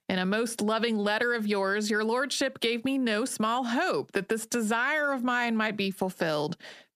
In a most loving letter of yours, your lordship gave me no small hope that this desire of mine might be fulfilled,